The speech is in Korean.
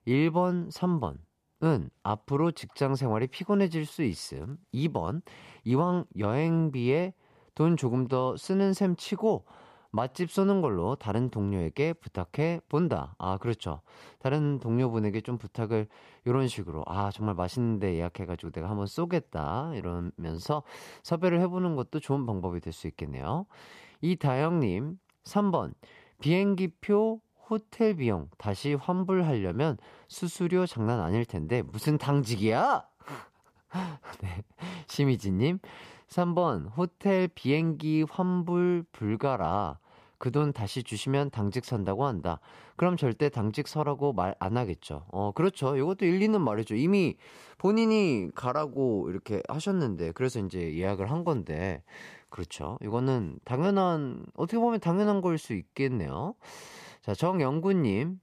1번, 3번. 은, 앞으로 직장 생활이 피곤해질 수 있음. 2번. 이왕 여행비에 돈 조금 더 쓰는 셈 치고 맛집 쏘는 걸로 다른 동료에게 부탁해 본다. 아, 그렇죠. 다른 동료분에게 좀 부탁을 이런 식으로. 아, 정말 맛있는데 예약해가지고 내가 한번 쏘겠다. 이러면서 섭외를 해보는 것도 좋은 방법이 될수 있겠네요. 이다영님, 3번. 비행기 표, 호텔 비용 다시 환불하려면 수수료 장난 아닐 텐데, 무슨 당직이야? 네. 심의지님. 3번. 호텔 비행기 환불 불가라. 그돈 다시 주시면 당직 선다고 한다. 그럼 절대 당직 서라고 말안 하겠죠. 어, 그렇죠. 이것도 일리는 말이죠. 이미 본인이 가라고 이렇게 하셨는데, 그래서 이제 예약을 한 건데, 그렇죠. 이거는 당연한, 어떻게 보면 당연한 거일 수 있겠네요. 자, 정영구님